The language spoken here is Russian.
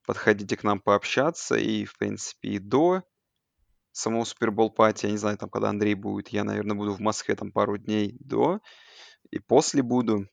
подходите к нам пообщаться. И, в принципе, и до самого супербол пати я не знаю, там, когда Андрей будет, я, наверное, буду в Москве там пару дней до и после буду.